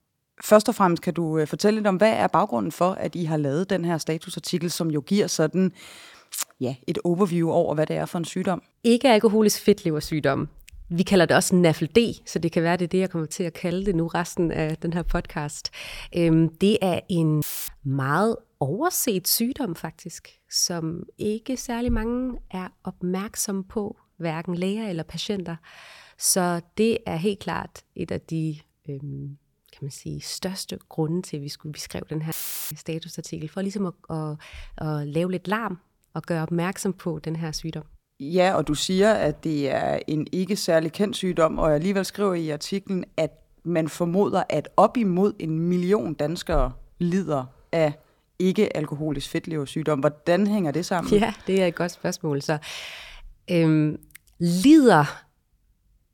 Først og fremmest kan du fortælle lidt om, hvad er baggrunden for, at I har lavet den her statusartikel, som jo giver sådan ja, et overview over, hvad det er for en sygdom? Ikke alkoholisk fedtleversygdom. Vi kalder det også nafld, så det kan være at det, er det, jeg kommer til at kalde det nu resten af den her podcast. Det er en meget overset sygdom faktisk, som ikke særlig mange er opmærksom på, hverken læger eller patienter. Så det er helt klart et af de, kan man sige, største grunde til, at vi beskrive den her statusartikel for ligesom at, at, at, at lave lidt larm og gøre opmærksom på den her sygdom. Ja, og du siger, at det er en ikke særlig kendt sygdom, og jeg alligevel skriver i artiklen, at man formoder, at op imod en million danskere lider af ikke-alkoholisk fedtleversygdom. Hvordan hænger det sammen? Ja, det er et godt spørgsmål. Så, øhm, lider